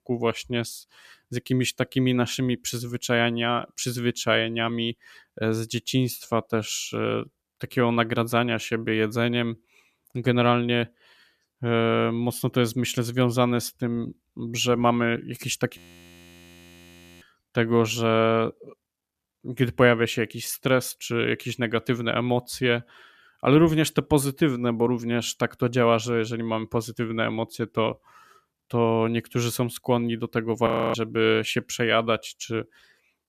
właśnie z, z jakimiś takimi naszymi przyzwyczajenia, przyzwyczajeniami z dzieciństwa, też takiego nagradzania siebie jedzeniem. Generalnie mocno to jest, myślę, związane z tym, że mamy jakiś taki tego, że kiedy pojawia się jakiś stres czy jakieś negatywne emocje. Ale również te pozytywne, bo również tak to działa, że jeżeli mamy pozytywne emocje, to, to niektórzy są skłonni do tego właśnie, żeby się przejadać, czy